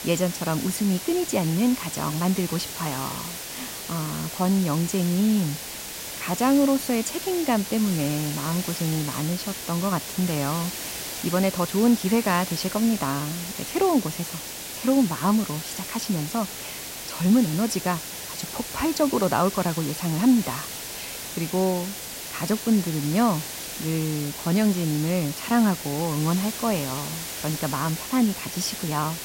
예전처럼 웃음이 끊이지 않는 가정 만들고 싶어요. 아, 권영재님. 가장으로서의 책임감 때문에 마음고생이 많으셨던 것 같은데요. 이번에 더 좋은 기회가 되실 겁니다. 새로운 곳에서, 새로운 마음으로 시작하시면서 젊은 에너지가 아주 폭발적으로 나올 거라고 예상을 합니다. 그리고 가족분들은요 늘 권영재님을 사랑하고 응원할 거예요. 그러니까 마음 편안히 가지시고요.